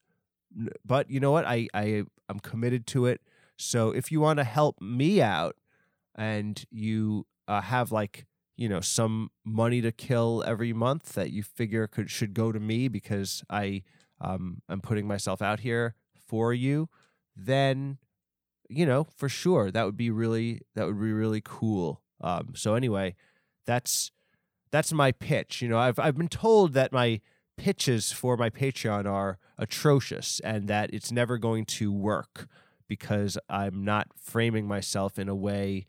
but you know what I, I, i'm committed to it so if you want to help me out and you uh, have like you know some money to kill every month that you figure could, should go to me because I, um, i'm putting myself out here for you then you know for sure that would be really that would be really cool um, so anyway, that's that's my pitch. You know, I've, I've been told that my pitches for my Patreon are atrocious and that it's never going to work because I'm not framing myself in a way